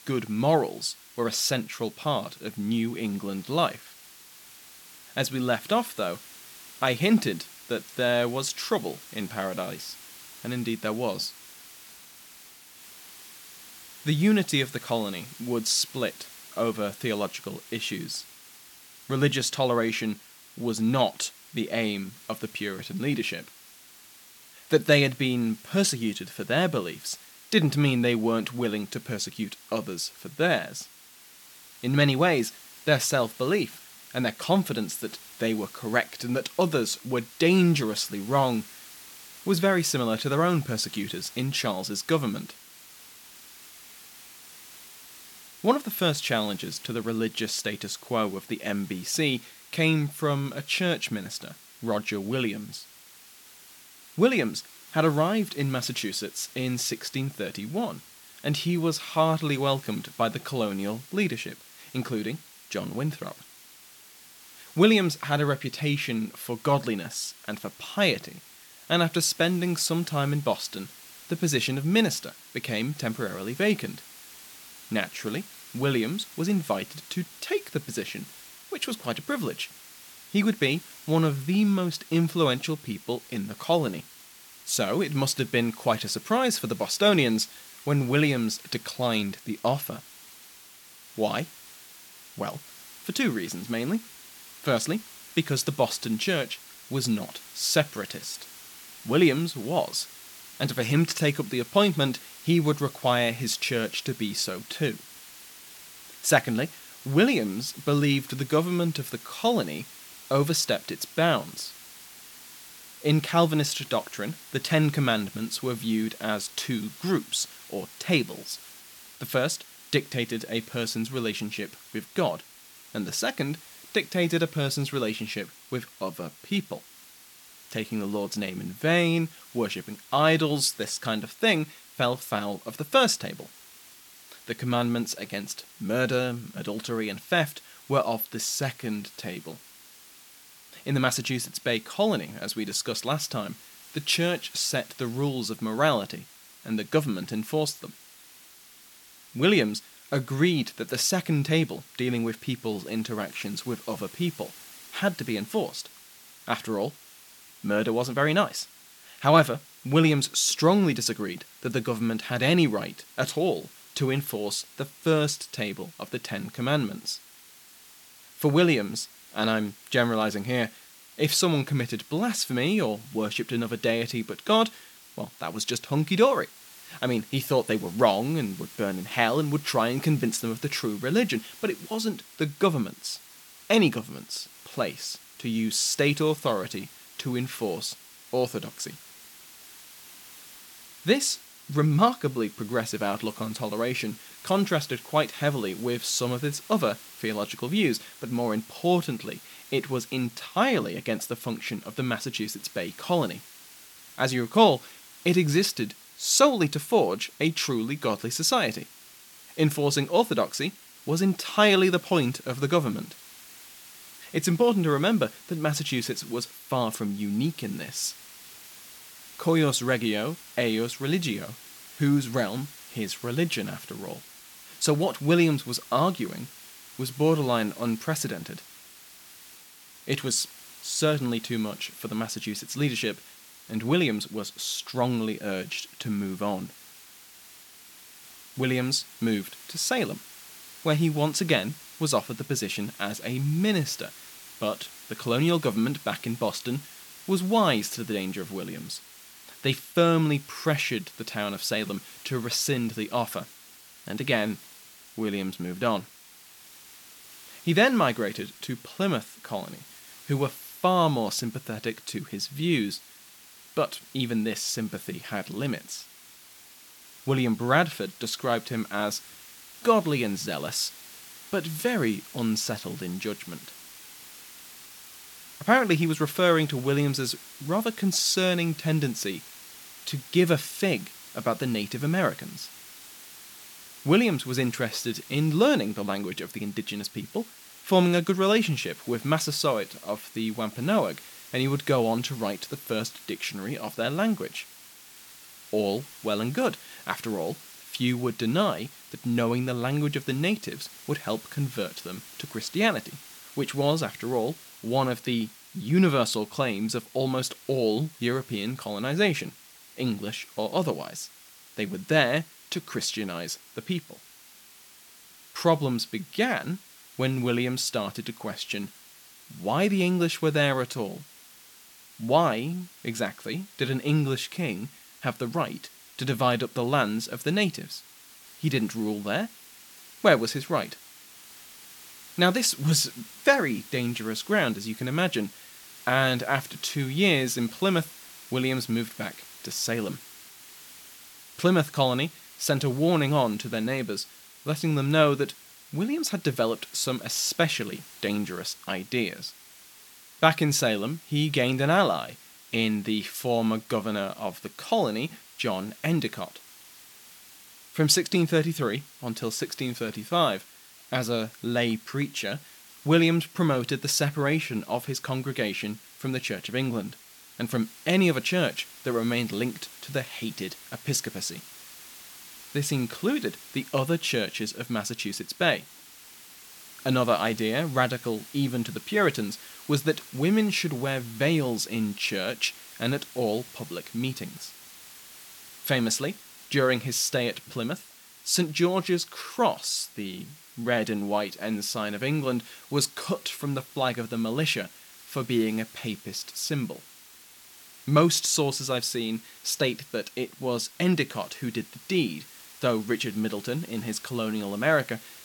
good morals were a central part of New England life. As we left off, though, I hinted that there was trouble in paradise, and indeed there was. The unity of the colony would split over theological issues religious toleration was not the aim of the puritan leadership that they had been persecuted for their beliefs didn't mean they weren't willing to persecute others for theirs in many ways their self-belief and their confidence that they were correct and that others were dangerously wrong was very similar to their own persecutors in charles's government One of the first challenges to the religious status quo of the MBC came from a church minister, Roger Williams. Williams had arrived in Massachusetts in 1631, and he was heartily welcomed by the colonial leadership, including John Winthrop. Williams had a reputation for godliness and for piety, and after spending some time in Boston, the position of minister became temporarily vacant. Naturally, Williams was invited to take the position, which was quite a privilege. He would be one of the most influential people in the colony. So it must have been quite a surprise for the Bostonians when Williams declined the offer. Why? Well, for two reasons mainly. Firstly, because the Boston church was not separatist. Williams was. And for him to take up the appointment, he would require his church to be so too. Secondly, Williams believed the government of the colony overstepped its bounds. In Calvinist doctrine, the Ten Commandments were viewed as two groups, or tables. The first dictated a person's relationship with God, and the second dictated a person's relationship with other people. Taking the Lord's name in vain, worshipping idols, this kind of thing fell foul of the first table. The commandments against murder, adultery, and theft were of the second table. In the Massachusetts Bay Colony, as we discussed last time, the church set the rules of morality and the government enforced them. Williams agreed that the second table, dealing with people's interactions with other people, had to be enforced. After all, murder wasn't very nice. However, Williams strongly disagreed that the government had any right at all to enforce the first table of the ten commandments for williams and i'm generalizing here if someone committed blasphemy or worshipped another deity but god well that was just hunky dory i mean he thought they were wrong and would burn in hell and would try and convince them of the true religion but it wasn't the government's any government's place to use state authority to enforce orthodoxy this Remarkably progressive outlook on toleration contrasted quite heavily with some of its other theological views, but more importantly, it was entirely against the function of the Massachusetts Bay Colony. As you recall, it existed solely to forge a truly godly society. Enforcing orthodoxy was entirely the point of the government. It's important to remember that Massachusetts was far from unique in this. Coios regio eos religio. Whose realm his religion, after all. So, what Williams was arguing was borderline unprecedented. It was certainly too much for the Massachusetts leadership, and Williams was strongly urged to move on. Williams moved to Salem, where he once again was offered the position as a minister, but the colonial government back in Boston was wise to the danger of Williams. They firmly pressured the town of Salem to rescind the offer, and again Williams moved on. He then migrated to Plymouth Colony, who were far more sympathetic to his views, but even this sympathy had limits. William Bradford described him as godly and zealous, but very unsettled in judgment apparently he was referring to williams's rather concerning tendency to give a fig about the native americans williams was interested in learning the language of the indigenous people forming a good relationship with massasoit of the wampanoag and he would go on to write the first dictionary of their language all well and good after all few would deny that knowing the language of the natives would help convert them to christianity which was after all one of the universal claims of almost all european colonization english or otherwise they were there to christianize the people problems began when william started to question why the english were there at all why exactly did an english king have the right to divide up the lands of the natives he didn't rule there where was his right now, this was very dangerous ground as you can imagine, and after two years in Plymouth, Williams moved back to Salem. Plymouth Colony sent a warning on to their neighbours, letting them know that Williams had developed some especially dangerous ideas. Back in Salem, he gained an ally in the former governor of the colony, John Endicott. From 1633 until 1635, as a lay preacher, Williams promoted the separation of his congregation from the Church of England, and from any other church that remained linked to the hated episcopacy. This included the other churches of Massachusetts Bay. Another idea, radical even to the Puritans, was that women should wear veils in church and at all public meetings. Famously, during his stay at Plymouth, St George's Cross, the Red and white ensign of England was cut from the flag of the militia for being a papist symbol. Most sources I've seen state that it was Endicott who did the deed, though Richard Middleton, in his Colonial America,